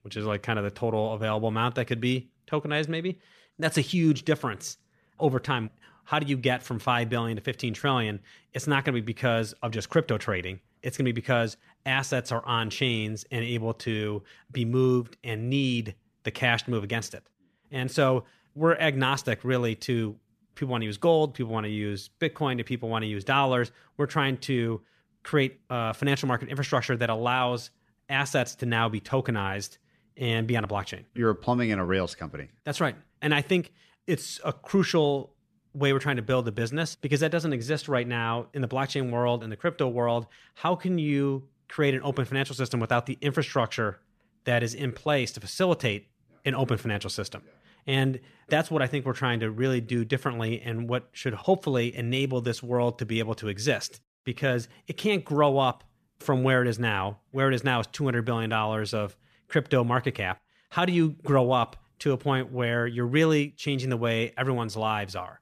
which is like kind of the total available amount that could be tokenized maybe and that's a huge difference over time how do you get from 5 billion to 15 trillion it's not going to be because of just crypto trading it's going to be because assets are on chains and able to be moved and need the cash to move against it and so we're agnostic really to people want to use gold people want to use bitcoin do people want to use dollars we're trying to create a financial market infrastructure that allows assets to now be tokenized and be on a blockchain you're a plumbing and a rails company that's right and i think it's a crucial way we're trying to build the business because that doesn't exist right now in the blockchain world in the crypto world how can you create an open financial system without the infrastructure that is in place to facilitate an open financial system and that's what i think we're trying to really do differently and what should hopefully enable this world to be able to exist because it can't grow up from where it is now, where it is now is $200 billion of crypto market cap. How do you grow up to a point where you're really changing the way everyone's lives are?